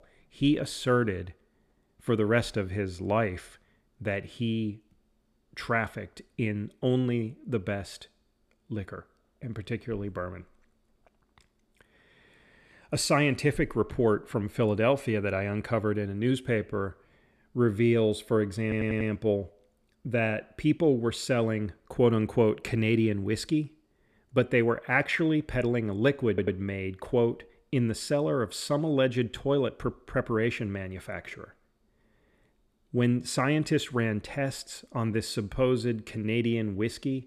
he asserted. For the rest of his life, that he trafficked in only the best liquor and particularly bourbon. A scientific report from Philadelphia that I uncovered in a newspaper reveals, for example, that people were selling "quote unquote" Canadian whiskey, but they were actually peddling a liquid made "quote" in the cellar of some alleged toilet pre- preparation manufacturer. When scientists ran tests on this supposed Canadian whiskey,